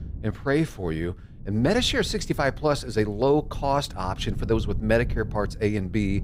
and pray for you. And Medishare 65 Plus is a low-cost option for those with Medicare parts A and B